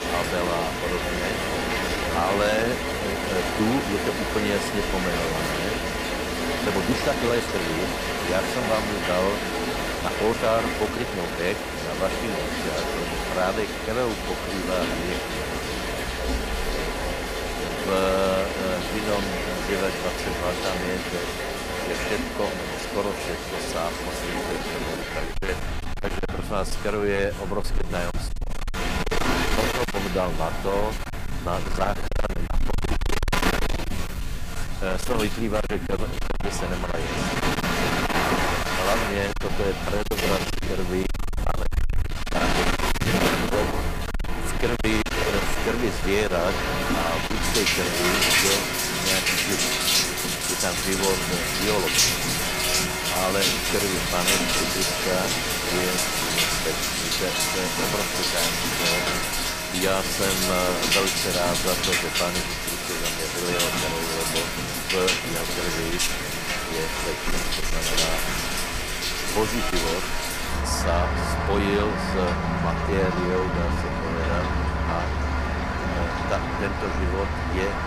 Abela a podobně, ale uh, tu je to úplně jasně pomenované, lebo duša těla je v krvi a já jsem vám ji dal na oltár pokrytňou hřech na vašich duších, lebo právě krv pokrývá hřech na duši. Hej. V uh, Židom 9.22 tam je, že že všetko nebo skoro všetko se posvědčuje krvou. Takže, takže prosím vás, krv je obrovské tajomstvo. Hej? A toto Boh dal na to, na záchranu, na pokrytí hříchu. Z toho vyplývá, že krvy krv se nemala jíst A hlavně toto je predobraz krvi Pána Ježíše Krista lebo v krvi v krvi zvířat a v lidské krvi je nějaký život, je. je tam život biologický. Ale v krvi Pane Žíše Krista je život večný. To, to je obrovské tajemstvo. Já jsem velice rád za to, že pán Ježíš Kristus za mě vylil krev, lebo v jeho krvi je večnost. To znamená boží život se spojil s materiou, dá se povedat, a ta, tento život je